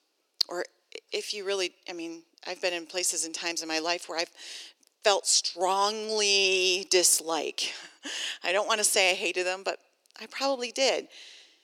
or if you really—I mean, I've been in places and times in my life where I've. Felt strongly dislike. I don't want to say I hated them, but I probably did.